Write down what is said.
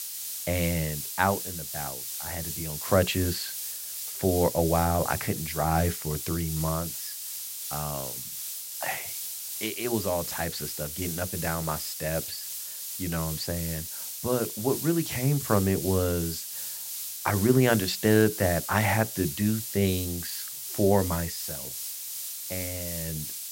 and out and about, I had to be on crutches for a while. I couldn't drive for three months. Um, it, It was all types of stuff getting up and down my steps, you know what I'm saying? But what really came from it was. I really understood that I have to do things for myself and